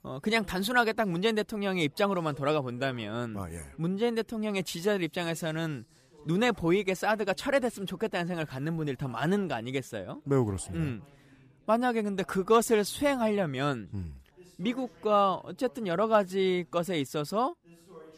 그냥 단순하게 딱 문재인 대통령의 입장으로만 돌아가 본다면, 아, 예. 문재인 대통령의 지자들 입장에서는. 눈에 보이게 사드가 철회됐으면 좋겠다는 생각을 갖는 분들이 더 많은 거 아니겠어요? 매우 그렇습니다. 음. 만약에 근데 그것을 수행하려면, 음. 미국과 어쨌든 여러 가지 것에 있어서,